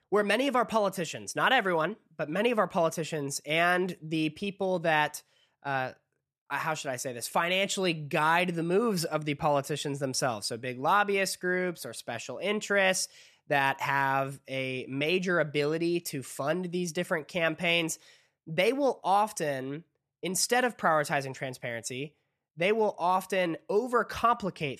where many of our politicians not everyone but many of our politicians and the people that uh, how should i say this financially guide the moves of the politicians themselves so big lobbyist groups or special interests that have a major ability to fund these different campaigns they will often instead of prioritizing transparency they will often